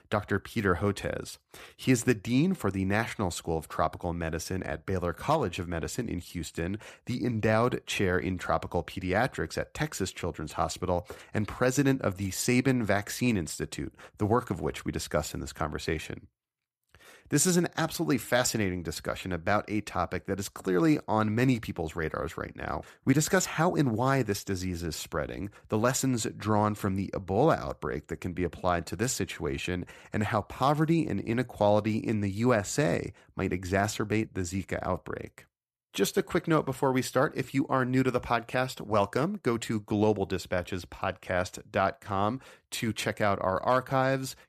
Dr. Peter Hotez. He is the Dean for the National School of Tropical Medicine at Baylor College of Medicine in Houston, the endowed Chair in Tropical Pediatrics at Texas Children's Hospital, and President of the Sabin Vaccine Institute, the work of which we discuss in this conversation. This is an absolutely fascinating discussion about a topic that is clearly on many people's radars right now. We discuss how and why this disease is spreading, the lessons drawn from the Ebola outbreak that can be applied to this situation, and how poverty and inequality in the USA might exacerbate the Zika outbreak. Just a quick note before we start. if you are new to the podcast, welcome, go to globaldispatchespodcast.com to check out our archives,